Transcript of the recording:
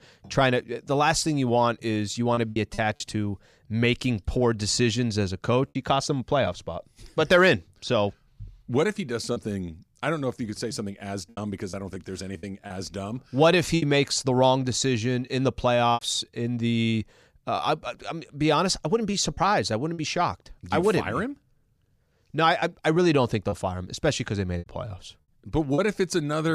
trying to the last thing you want is you want to be attached to. Making poor decisions as a coach, he cost them a playoff spot. But they're in. So, what if he does something? I don't know if you could say something as dumb because I don't think there's anything as dumb. What if he makes the wrong decision in the playoffs? In the, uh, I, I I'm, be honest, I wouldn't be surprised. I wouldn't be shocked. Do you I would fire him. No, I I really don't think they'll fire him, especially because they made the playoffs. But what if it's